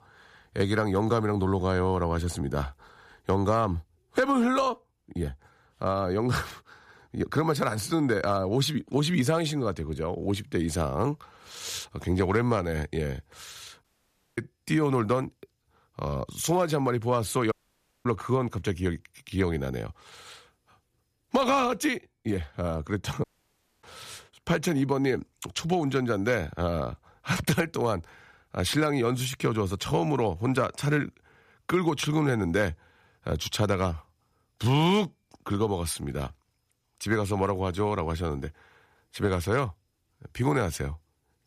애기랑 영감이랑 놀러 가요라고 하셨습니다. 영감, 회불러? 예, 아 영감, 그런 말잘안 쓰는데 아50 50 이상이신 것 같아요. 그죠? 50대 이상, 굉장히 오랜만에 예, 뒤집에 아, 뛰어놀던 송아지 어, 한 마리 보았소. 영감, 회불러. 그건 갑자기 기억이, 기억이 나네요. 뭐가 었지 예, 아, 그랬던, 8002번님, 초보 운전자인데, 아, 한달 동안, 아, 신랑이 연수시켜줘서 처음으로 혼자 차를 끌고 출근을 했는데, 아, 주차하다가 푹 긁어 먹었습니다. 집에 가서 뭐라고 하죠? 라고 하셨는데, 집에 가서요, 피곤해 하세요.